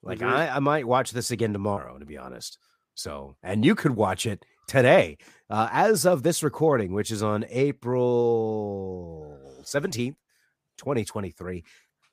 Like really? I, I might watch this again tomorrow, to be honest. So, and you could watch it today uh, as of this recording, which is on April seventeenth, twenty twenty